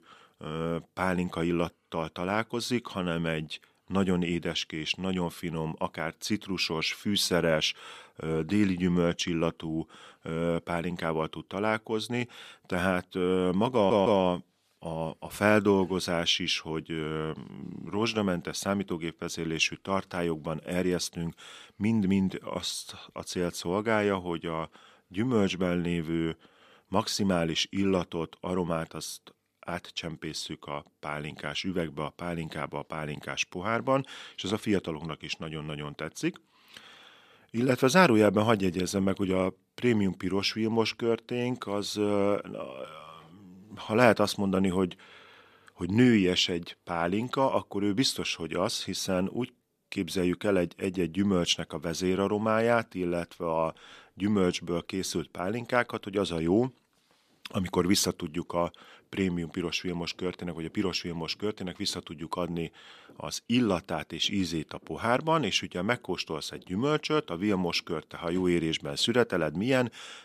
pálinka illattal találkozik, hanem egy nagyon édeskés, nagyon finom, akár citrusos, fűszeres, déli gyümölcsillatú pálinkával tud találkozni. Tehát maga a, a feldolgozás is, hogy rozdamentes számítógépvezérlésű tartályokban erjesztünk, mind-mind azt a célt szolgálja, hogy a gyümölcsben lévő maximális illatot, aromát azt átcsempészük a pálinkás üvegbe, a pálinkába, a pálinkás pohárban, és ez a fiataloknak is nagyon-nagyon tetszik. Illetve zárójelben hagyj egyezzem meg, hogy a prémium piros vilmos körténk, az, ha lehet azt mondani, hogy, hogy nőies egy pálinka, akkor ő biztos, hogy az, hiszen úgy képzeljük el egy-egy gyümölcsnek a vezéraromáját, illetve a gyümölcsből készült pálinkákat, hogy az a jó, amikor visszatudjuk a prémium piros vilmoskörtének, vagy a piros vissza visszatudjuk adni az illatát és ízét a pohárban, és hogyha megkóstolsz egy gyümölcsöt, a vilmoskörte, ha jó érésben születeled, milyen,